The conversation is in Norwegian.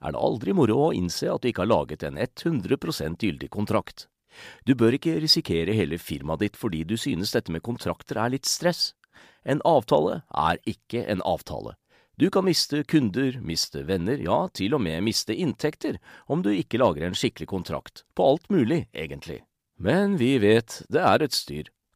er det aldri moro å innse at du ikke har laget en 100 gyldig kontrakt. Du bør ikke risikere hele firmaet ditt fordi du synes dette med kontrakter er litt stress. En avtale er ikke en avtale. Du kan miste kunder, miste venner, ja, til og med miste inntekter om du ikke lager en skikkelig kontrakt, på alt mulig, egentlig. Men vi vet, det er et styr.